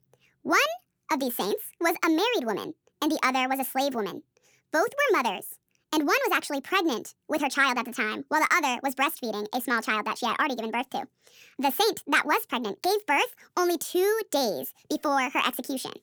One of these saints was a married woman and the other was a slave woman. Both were mothers. And one was actually pregnant with her child at the time, while the other was breastfeeding a small child that she had already given birth to. The saint that was pregnant gave birth only two days before her execution.